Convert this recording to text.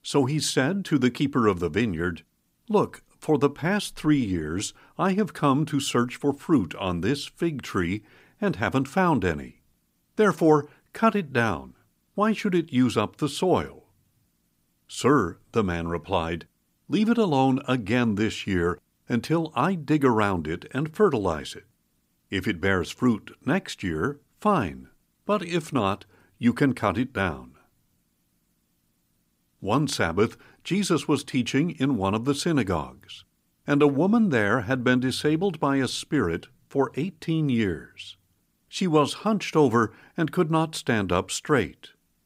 So he said to the keeper of the vineyard, Look, for the past three years I have come to search for fruit on this fig tree, and haven't found any. Therefore, cut it down. Why should it use up the soil? Sir, the man replied, leave it alone again this year until I dig around it and fertilize it. If it bears fruit next year, fine, but if not, you can cut it down. One Sabbath, Jesus was teaching in one of the synagogues, and a woman there had been disabled by a spirit for eighteen years. She was hunched over and could not stand up straight.